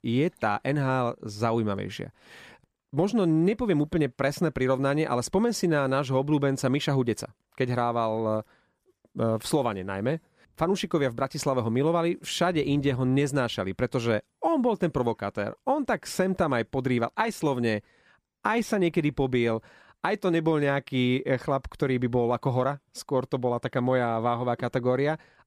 je tá NHL zaujímavejšia. Možno nepoviem úplne presné prirovnanie, ale spomen si na nášho obľúbenca Miša Hudeca, keď hrával v Slovane najmä. Fanúšikovia v Bratislave ho milovali, všade inde ho neznášali, pretože on bol ten provokátor. On tak sem tam aj podrýval, aj slovne, aj sa niekedy pobil. Aj to nebol nejaký chlap, ktorý by bol ako hora, skôr to bola taká moja váhová kategória.